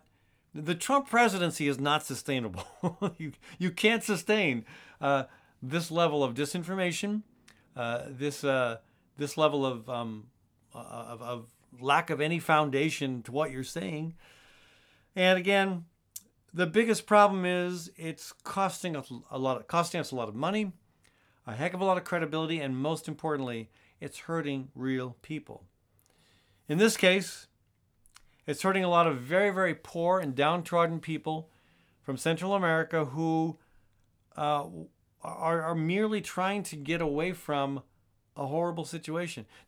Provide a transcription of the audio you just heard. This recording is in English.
the Trump presidency is not sustainable. you, you can't sustain uh, this level of disinformation, uh, this, uh, this level of, um, of, of lack of any foundation to what you're saying. And again, the biggest problem is it's costing a, a lot of, costing us a lot of money. A heck of a lot of credibility, and most importantly, it's hurting real people. In this case, it's hurting a lot of very, very poor and downtrodden people from Central America who uh, are, are merely trying to get away from a horrible situation.